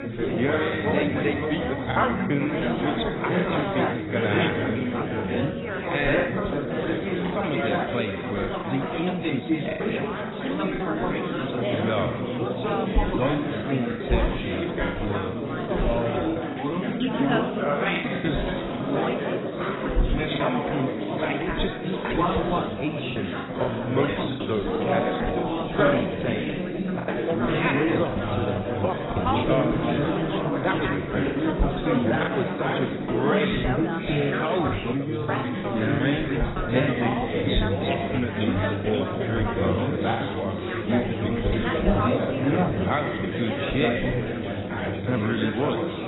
what I mean? They they beat the Falcons, which I didn't think was gonna happen. And some of their plays were the interceptions. Yo. Those interceptions were gold. You know what I mean? Just whew, jumping like just the anticipation of most of those catches was insane. Like hats off to the fucking Chargers. That was incredible. That was such a great showing. You know what I mean? They they they definitely deserved a drink after that one because whew, that was some good shit. It really was.